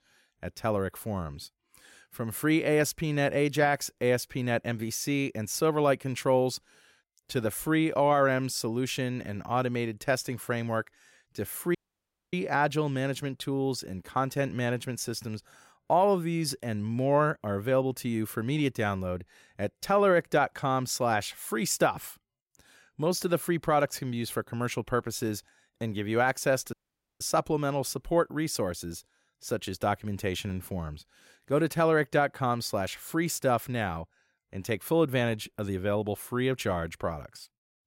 at Telerik Forums. From free ASP.NET Ajax, ASP.NET MVC, and Silverlight controls, to the free ORM solution and automated testing framework, to free agile management tools and content management systems, all of these and more are available to you for immediate download at teleric.com/slash free stuff. Most of the free products can be used for commercial purposes and give you access to supplemental support resources. Such as documentation and forms. Go to telleric.com/free-stuff now and take full advantage of the available free of charge products.